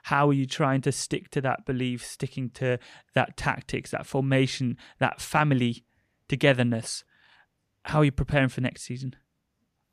How are you trying to stick to that belief, sticking to that tactics, that formation, that family togetherness? How are you preparing for next season?